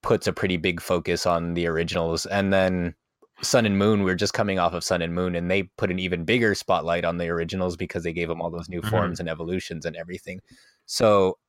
puts a pretty big focus on the originals and then Sun and Moon, we we're just coming off of Sun and Moon and they put an even bigger spotlight on the originals because they gave them all those new mm-hmm. forms and evolutions and everything. So,